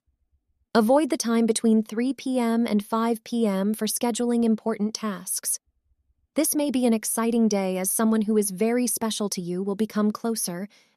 Avoid the time between 3 p.m. and 5 p.m. for scheduling important tasks. This may be an exciting day as someone who is very special to you will become closer